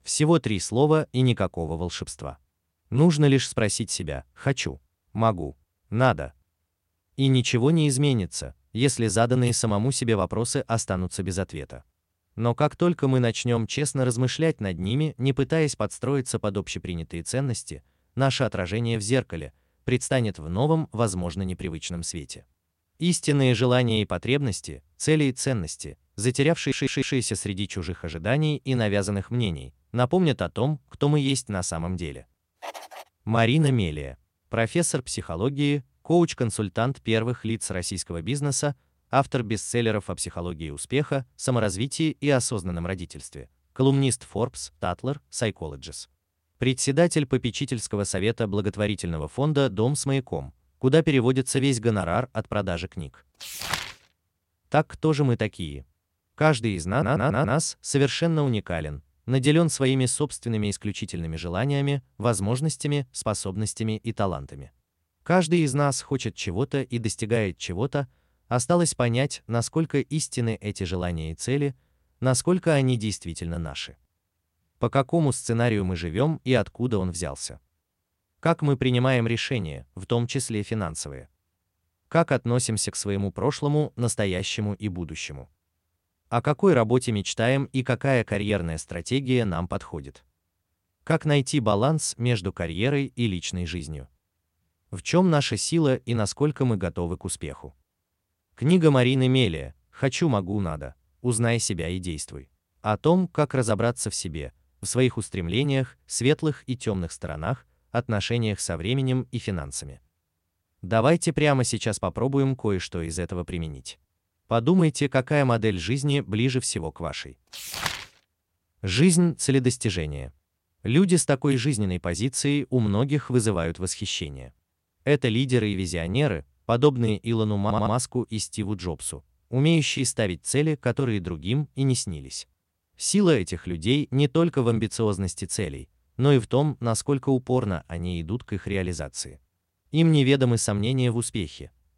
Всего три слова и никакого волшебства. Нужно лишь спросить себя ⁇ хочу, могу, надо ⁇ И ничего не изменится, если заданные самому себе вопросы останутся без ответа. Но как только мы начнем честно размышлять над ними, не пытаясь подстроиться под общепринятые ценности, наше отражение в зеркале предстанет в новом, возможно, непривычном свете. Истинные желания и потребности, цели и ценности, затерявшиеся среди чужих ожиданий и навязанных мнений, напомнят о том, кто мы есть на самом деле. Марина Мелия, профессор психологии, коуч-консультант первых лиц российского бизнеса, автор бестселлеров о психологии успеха, саморазвитии и осознанном родительстве, колумнист Forbes, Татлер, Психологис, председатель попечительского совета благотворительного фонда «Дом с маяком», куда переводится весь гонорар от продажи книг. Так кто же мы такие? Каждый из нас совершенно уникален, наделен своими собственными исключительными желаниями, возможностями, способностями и талантами. Каждый из нас хочет чего-то и достигает чего-то, осталось понять, насколько истинны эти желания и цели, насколько они действительно наши. По какому сценарию мы живем и откуда он взялся. Как мы принимаем решения, в том числе финансовые. Как относимся к своему прошлому, настоящему и будущему о какой работе мечтаем и какая карьерная стратегия нам подходит. Как найти баланс между карьерой и личной жизнью. В чем наша сила и насколько мы готовы к успеху. Книга Марины Мелия «Хочу, могу, надо, узнай себя и действуй» о том, как разобраться в себе, в своих устремлениях, светлых и темных сторонах, отношениях со временем и финансами. Давайте прямо сейчас попробуем кое-что из этого применить. Подумайте, какая модель жизни ближе всего к вашей. Жизнь ⁇ целедостижение. Люди с такой жизненной позицией у многих вызывают восхищение. Это лидеры и визионеры, подобные Илону Маску и Стиву Джобсу, умеющие ставить цели, которые другим и не снились. Сила этих людей не только в амбициозности целей, но и в том, насколько упорно они идут к их реализации. Им неведомы сомнения в успехе.